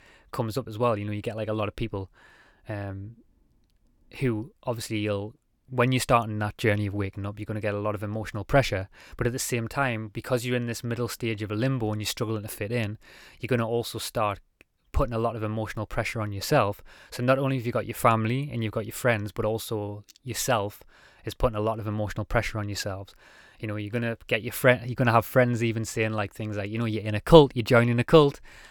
comes up as well you know you get like a lot of people um who obviously you'll, when you're starting that journey of waking up, you're gonna get a lot of emotional pressure. But at the same time, because you're in this middle stage of a limbo and you're struggling to fit in, you're gonna also start putting a lot of emotional pressure on yourself. So, not only have you got your family and you've got your friends, but also yourself is putting a lot of emotional pressure on yourselves. You are know, gonna get your friend. You're gonna have friends even saying like things like, you know, you're in a cult. You're joining a cult.